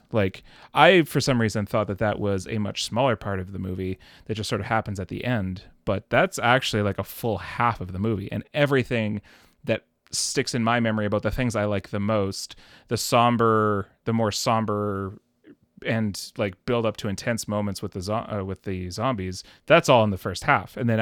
Like I for some reason thought that that was a much smaller part of the movie that just sort of happens at the end, but that's actually like a full half of the movie and everything that sticks in my memory about the things I like the most, the somber, the more somber. And like build up to intense moments with the zo- uh, with the zombies. that's all in the first half. And then